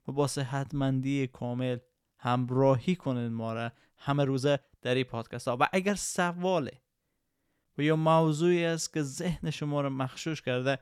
و با صحتمندی کامل همراهی کنید ما را همه روزه در این پادکست ها و اگر سوالی و یا موضوعی است که ذهن شما رو مخشوش کرده